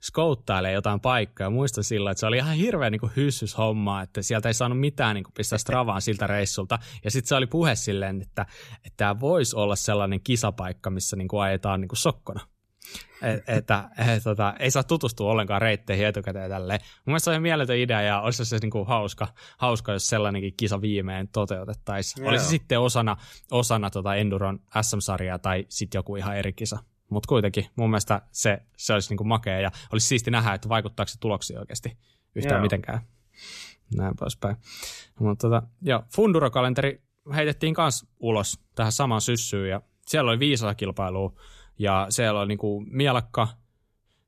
skouttailemaan jotain paikkaa, ja muistan silloin, että se oli ihan hirveä niin hommaa, että sieltä ei saanut mitään niin kuin, pistää stravaan siltä reissulta. Ja sitten se oli puhe silleen, että, että tämä voisi olla sellainen kisapaikka, missä niin kuin, ajetaan niin kuin, sokkona. että et, et, tota, ei saa tutustua ollenkaan reitteihin etukäteen tälle. Mun mielestä se on idea ja olisi se siis niin hauska, hauska, jos sellainenkin kisa viimein toteutettaisiin. Yeah. Olisi sitten osana, osana tota Enduron SM-sarjaa tai sitten joku ihan eri kisa. Mutta kuitenkin mun mielestä se, se olisi niin kuin makea ja olisi siisti nähdä, että vaikuttaako se tuloksi oikeasti yhtään yeah. mitenkään. Näin poispäin. Mut tota, ja Funduro-kalenteri heitettiin myös ulos tähän samaan syssyyn ja siellä oli viisaa kilpailua ja siellä on niin kuin